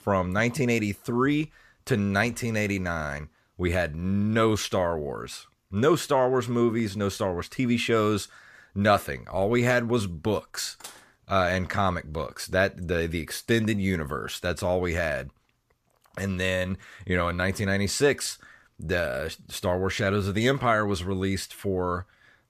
to 1989, we had no Star Wars, no Star Wars movies, no Star Wars TV shows, nothing. All we had was books uh, and comic books. That the the extended universe. That's all we had. And then you know, in 1996, the Star Wars Shadows of the Empire was released for.